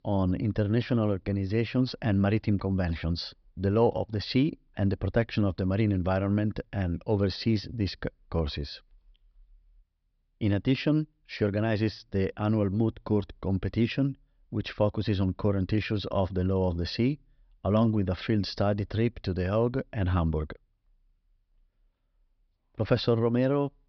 on international organizations and maritime conventions, the law of the sea, and the protection of the marine environment, and oversees these c- courses. In addition, she organizes the annual Moot Court competition, which focuses on current issues of the law of the sea, along with a field study trip to the Hague and Hamburg. Professor Romero